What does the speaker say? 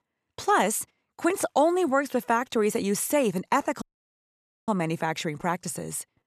Plus, Quince only works with factories that use safe and ethical manufacturing practices.